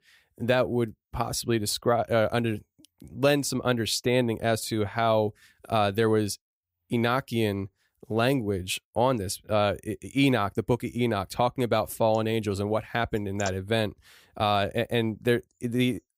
that would possibly describe uh, under, lend some understanding as to how uh, there was Enochian language on this uh Enoch the book of Enoch talking about fallen angels and what happened in that event uh and there